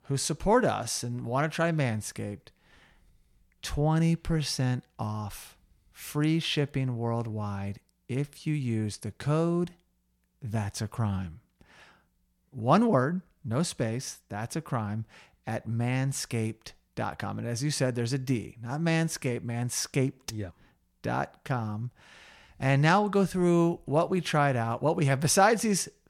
who support us and want to try manscaped 20% off free shipping worldwide if you use the code that's a crime one word no space that's a crime at manscaped.com and as you said there's a d not manscaped manscaped.com yep. and now we'll go through what we tried out what we have besides these